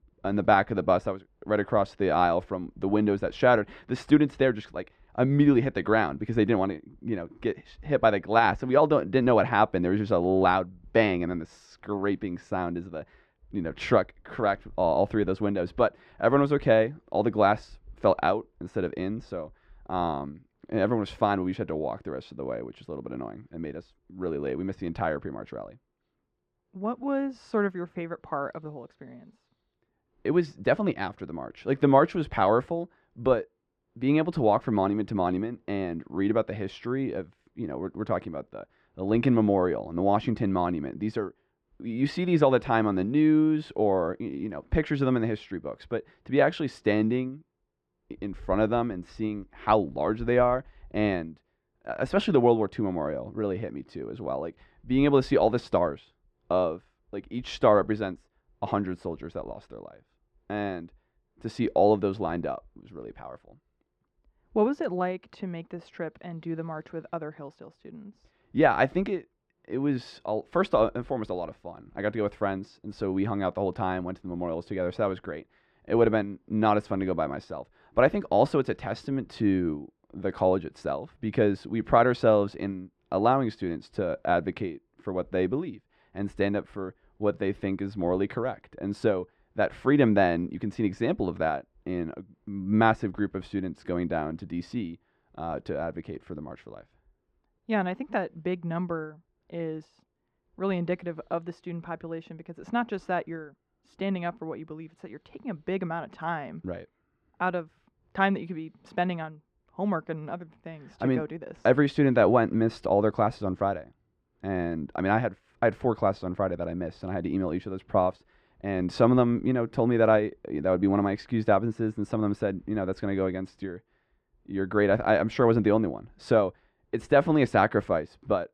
in the back of the bus. I was right across the aisle from the windows that shattered. The students there just like immediately hit the ground because they didn't want to you know get hit by the glass and we all don't didn't know what happened there was just a loud bang and then the scraping sound is the you know truck cracked all, all three of those windows but everyone was okay all the glass fell out instead of in so um, and everyone was fine but we just had to walk the rest of the way which is a little bit annoying and made us really late we missed the entire pre-march rally what was sort of your favorite part of the whole experience it was definitely after the march like the march was powerful but being able to walk from monument to monument and read about the history of, you know, we're, we're talking about the, the Lincoln Memorial and the Washington Monument. These are, you see these all the time on the news or, you know, pictures of them in the history books. But to be actually standing in front of them and seeing how large they are and especially the World War II Memorial really hit me too as well. Like being able to see all the stars of like each star represents a hundred soldiers that lost their life and to see all of those lined up was really powerful. What was it like to make this trip and do the march with other Hillsdale students? Yeah, I think it, it was, all, first of all, and foremost, a lot of fun. I got to go with friends, and so we hung out the whole time, went to the memorials together, so that was great. It would have been not as fun to go by myself. But I think also it's a testament to the college itself because we pride ourselves in allowing students to advocate for what they believe and stand up for what they think is morally correct. And so that freedom, then, you can see an example of that. In a massive group of students going down to D.C. Uh, to advocate for the March for Life, yeah, and I think that big number is really indicative of the student population because it's not just that you're standing up for what you believe; it's that you're taking a big amount of time, right. out of time that you could be spending on homework and other things to I mean, go do this. Every student that went missed all their classes on Friday, and I mean, I had f- I had four classes on Friday that I missed, and I had to email each of those profs. And some of them, you know, told me that I that would be one of my excused absences. And some of them said, you know, that's going to go against your your grade. I'm sure I wasn't the only one. So it's definitely a sacrifice, but